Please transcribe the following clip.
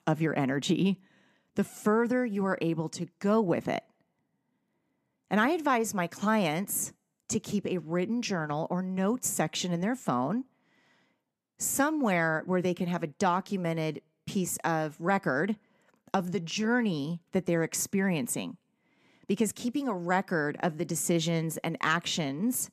of your energy, the further you are able to go with it. And I advise my clients to keep a written journal or notes section in their phone. Somewhere where they can have a documented piece of record of the journey that they're experiencing. Because keeping a record of the decisions and actions